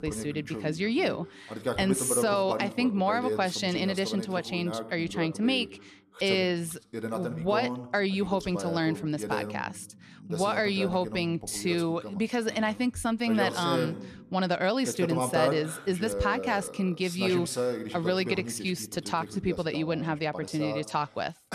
suited because you're you. And so I think more of a question, in addition to what change are you trying to make, is what are you hoping to learn from this podcast what are you hoping to because and i think something that um one of the early students said is is this podcast can give you a really good excuse to talk to people that you wouldn't have the opportunity to talk with